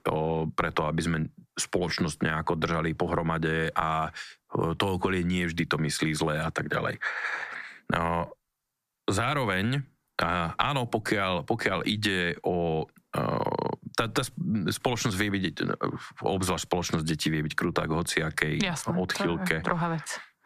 preto, aby sme spoločnosť nejako držali pohromade a to okolie nie je vždy to myslí zle a tak ďalej. No, zároveň, áno, pokiaľ, pokiaľ, ide o... Tá, tá spoločnosť vie byť, obzvlášť spoločnosť detí vie byť krutá k hociakej Jasne, odchýlke. Vec.